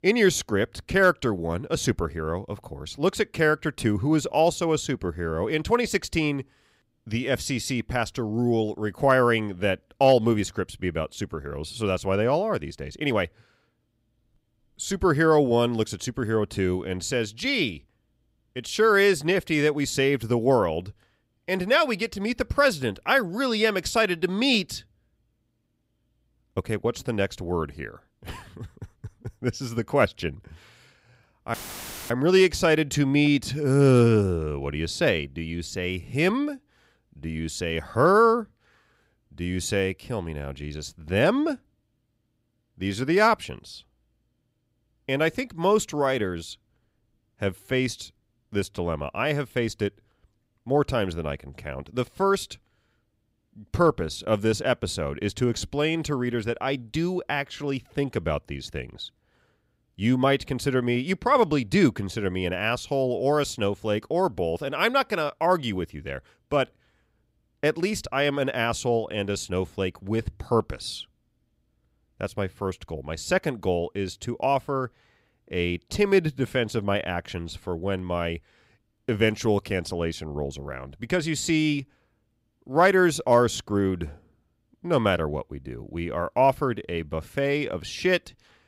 In your script, character one, a superhero, of course, looks at character two, who is also a superhero. In 2016, the FCC passed a rule requiring that all movie scripts be about superheroes, so that's why they all are these days. Anyway, superhero one looks at superhero two and says, gee, it sure is nifty that we saved the world, and now we get to meet the president. I really am excited to meet. Okay, what's the next word here? This is the question. I'm really excited to meet. Uh, what do you say? Do you say him? Do you say her? Do you say, kill me now, Jesus, them? These are the options. And I think most writers have faced this dilemma. I have faced it more times than I can count. The first purpose of this episode is to explain to readers that I do actually think about these things. You might consider me, you probably do consider me an asshole or a snowflake or both, and I'm not going to argue with you there, but at least I am an asshole and a snowflake with purpose. That's my first goal. My second goal is to offer a timid defense of my actions for when my eventual cancellation rolls around. Because you see, writers are screwed no matter what we do, we are offered a buffet of shit.